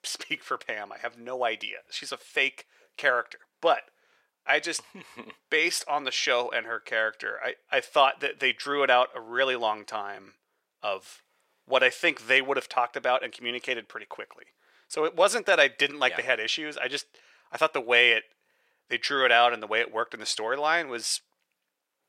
speak for Pam. I have no idea. She's a fake character. But I just, based on the show and her character, I, I thought that they drew it out a really long time of. What I think they would have talked about and communicated pretty quickly. So it wasn't that I didn't like they had issues. I just I thought the way it they drew it out and the way it worked in the storyline was